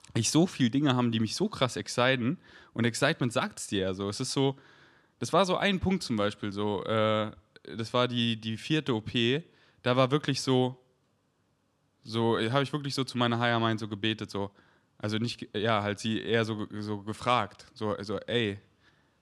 ich so viele Dinge habe, die mich so krass exciten und Excitement sagt es dir ja so. Es ist so, das war so ein Punkt zum Beispiel, so, äh, das war die, die vierte OP, da war wirklich so, so habe ich wirklich so zu meiner Higher Mind so gebetet, so, also nicht, ja, halt sie eher so, so gefragt, so, so ey,